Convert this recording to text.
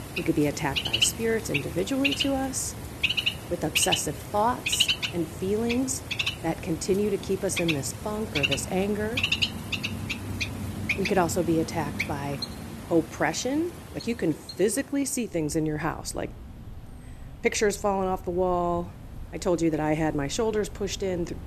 We could be attacked by spirits individually to us with obsessive thoughts and feelings that continue to keep us in this funk or this anger. We could also be attacked by oppression. Like you can physically see things in your house, like pictures falling off the wall. I told you that I had my shoulders pushed in